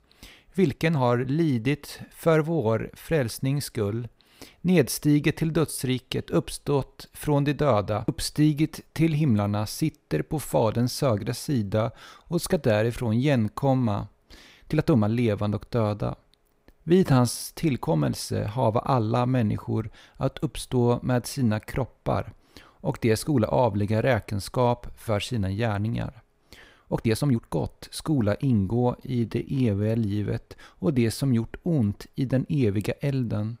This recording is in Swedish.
vilken har lidit för vår frälsnings skull. Nedstiget till dödsriket, uppstått från de döda, uppstiget till himlarna, sitter på Faderns högra sida och ska därifrån igenkomma till att döma levande och döda. Vid hans tillkommelse hava alla människor att uppstå med sina kroppar, och det skola avliga räkenskap för sina gärningar. Och det som gjort gott skola ingå i det eviga livet, och det som gjort ont i den eviga elden.